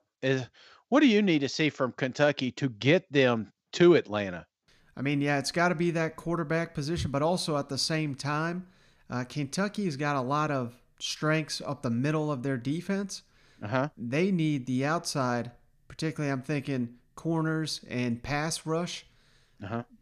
Is, what do you need to see from Kentucky to get them? To Atlanta, I mean, yeah, it's got to be that quarterback position, but also at the same time, uh, Kentucky has got a lot of strengths up the middle of their defense. Uh-huh. They need the outside, particularly, I'm thinking, corners and pass rush. Uh-huh.